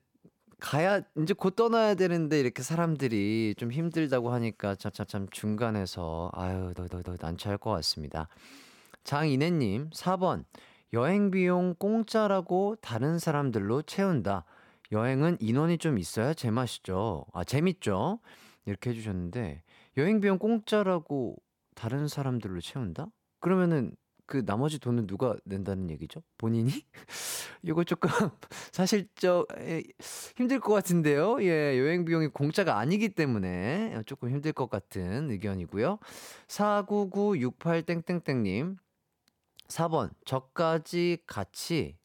가야 이제 곧 떠나야 되는데 이렇게 사람들이 좀 힘들다고 하니까 참 중간에서 아유 난처할 것 같습니다. 장인애님 4번 여행 비용 공짜라고 다른 사람들로 채운다. 여행은 인원이 좀 있어야 재맛이죠아 재밌죠? 이렇게 해주셨는데 여행 비용 공짜라고 다른 사람들로 채운다. 그러면은 그 나머지 돈은 누가 낸다는 얘기죠? 본인이? 이거 조금 사실 저 힘들 것 같은데요. 예, 여행 비용이 공짜가 아니기 때문에 조금 힘들 것 같은 의견이고요. 49968 땡땡땡님 4번 저까지 같이